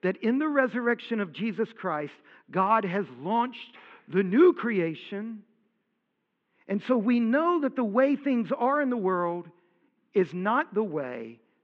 that in the resurrection of Jesus Christ, God has launched the new creation and so we know that the way things are in the world is not the way